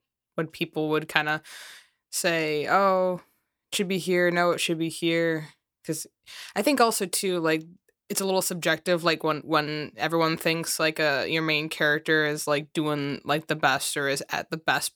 what people would kind of say. Oh, it should be here. No, it should be here because. I think also too like it's a little subjective like when when everyone thinks like a uh, your main character is like doing like the best or is at the best